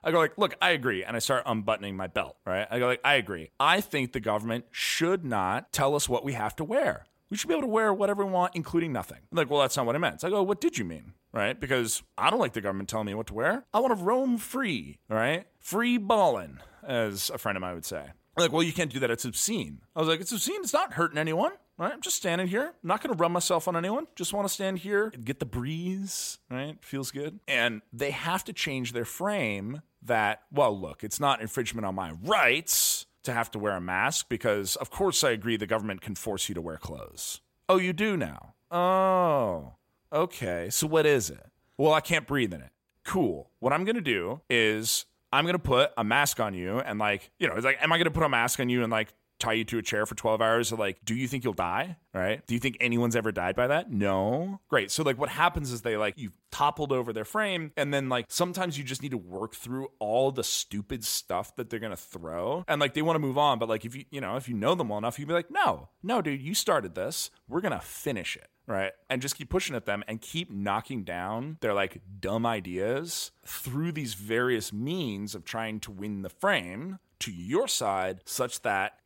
I go like, look, I agree. And I start unbuttoning my belt, right? I go like, I agree. I think the government should not tell us what we have to wear. We should be able to wear whatever we want, including nothing. I'm like, well, that's not what I meant. So I go, what did you mean? Right, because I don't like the government telling me what to wear. I want to roam free, right? Free ballin', as a friend of mine would say. I'm like, well, you can't do that. It's obscene. I was like, it's obscene. It's not hurting anyone, right? I'm just standing here. I'm not gonna run myself on anyone. Just want to stand here and get the breeze. Right? Feels good. And they have to change their frame. That well, look, it's not infringement on my rights to have to wear a mask because, of course, I agree the government can force you to wear clothes. Oh, you do now. Oh. Okay, so what is it? Well, I can't breathe in it. Cool. What I'm gonna do is I'm gonna put a mask on you and, like, you know, it's like, am I gonna put a mask on you and, like, tie you to a chair for 12 hours or like, do you think you'll die? Right. Do you think anyone's ever died by that? No. Great. So like what happens is they like you've toppled over their frame. And then like sometimes you just need to work through all the stupid stuff that they're gonna throw. And like they want to move on. But like if you you know if you know them well enough, you would be like, no, no, dude, you started this. We're gonna finish it. Right. And just keep pushing at them and keep knocking down their like dumb ideas through these various means of trying to win the frame to your side such that